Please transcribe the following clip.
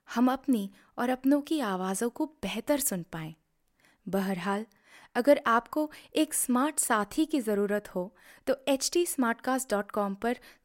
हम अपनी और अपनों की आवाज़ों को बेहतर सुन पाए बहरहाल अगर आपको एक स्मार्ट साथी की ज़रूरत हो तो एच पर